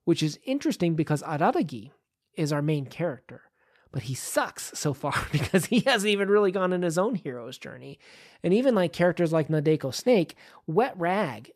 which is interesting because Aradagi is our main character. But he sucks so far because he hasn't even really gone in his own hero's journey, and even like characters like Nadeko Snake, wet rag